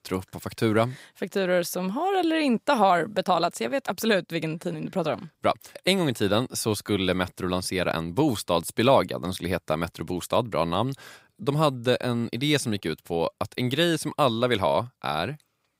på faktura. Fakturer som har eller inte har betalats. Jag vet absolut vilken tidning du pratar om. Bra. En gång i tiden så skulle Metro lansera en bostadsbilaga. Den skulle heta Metro Bostad. Bra namn. De hade en idé som gick ut på att en grej som alla vill ha är